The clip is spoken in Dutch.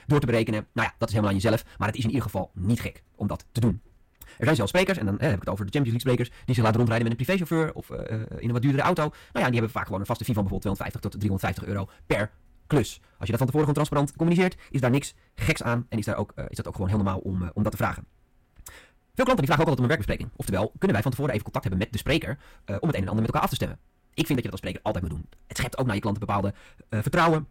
door te berekenen? Nou ja, dat is helemaal aan jezelf, maar het is in ieder geval niet gek om dat te doen. Er zijn zelfs sprekers, en dan hè, heb ik het over de Champions League sprekers, die zich laten rondrijden met een privéchauffeur of uh, uh, in een wat duurdere auto. Nou ja, en die hebben vaak gewoon een vaste fee van bijvoorbeeld 250 tot 350 euro per klus. Als je dat van tevoren gewoon transparant communiceert, is daar niks geks aan en is, daar ook, uh, is dat ook gewoon heel normaal om, uh, om dat te vragen. Veel klanten die vragen ook altijd om een werkbespreking. Oftewel, kunnen wij van tevoren even contact hebben met de spreker uh, om het een en ander met elkaar af te stemmen? Ik vind dat je dat als spreker altijd moet doen. Het schept ook naar je klanten bepaalde uh, vertrouwen.